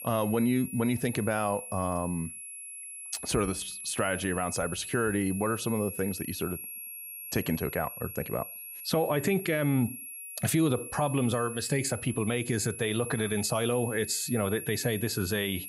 you, when you think about, um, sort of the s- strategy around cybersecurity, what are some of the things that you sort of take into account or think about? So I think, um, a few of the problems or mistakes that people make is that they look at it in silo. It's, you know, they, they say this is a